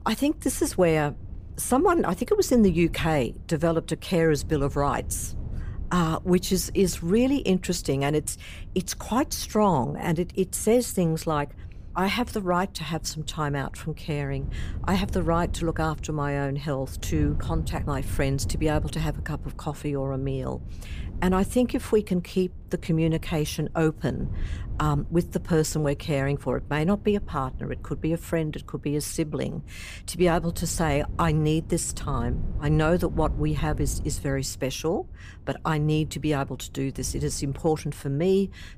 I think this is where someone, I think it was in the UK, developed a carer's bill of rights, uh, which is is really interesting, and it's it's quite strong, and it, it says things like. I have the right to have some time out from caring. I have the right to look after my own health, to contact my friends, to be able to have a cup of coffee or a meal. And I think if we can keep the communication open um, with the person we're caring for, it may not be a partner, it could be a friend, it could be a sibling, to be able to say, I need this time. I know that what we have is, is very special, but I need to be able to do this. It is important for me